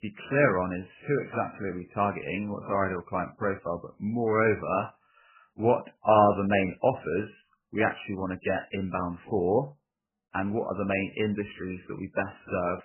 be clear on is who exactly are we targeting? What's our ideal client profile? But moreover, what are the main offers we actually want to get inbound for? And what are the main industries that we best